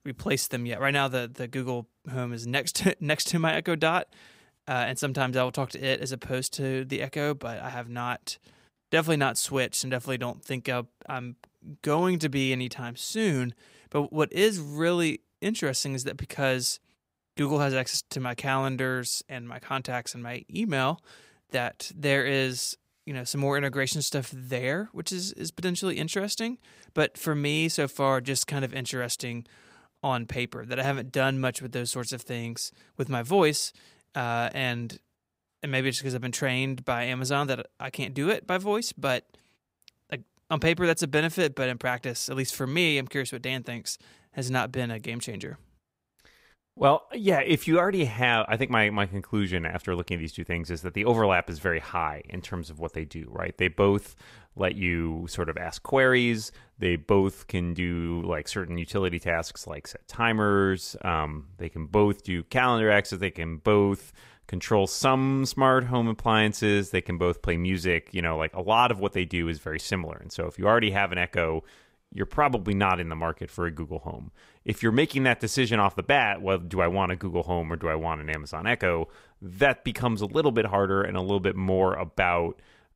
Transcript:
replaced them yet. Right now, the, the Google Home is next to, next to my Echo Dot, uh, and sometimes I will talk to it as opposed to the Echo. But I have not, definitely not switched, and definitely don't think I'm going to be anytime soon. But what is really interesting is that because Google has access to my calendars and my contacts and my email, that there is. You know some more integration stuff there, which is, is potentially interesting. But for me, so far, just kind of interesting on paper that I haven't done much with those sorts of things with my voice, uh, and and maybe just because I've been trained by Amazon that I can't do it by voice. But like on paper, that's a benefit. But in practice, at least for me, I'm curious what Dan thinks. Has not been a game changer well yeah if you already have i think my my conclusion after looking at these two things is that the overlap is very high in terms of what they do right they both let you sort of ask queries they both can do like certain utility tasks like set timers um, they can both do calendar access they can both control some smart home appliances they can both play music you know like a lot of what they do is very similar and so if you already have an echo you're probably not in the market for a Google Home. If you're making that decision off the bat, well, do I want a Google Home or do I want an Amazon Echo? That becomes a little bit harder and a little bit more about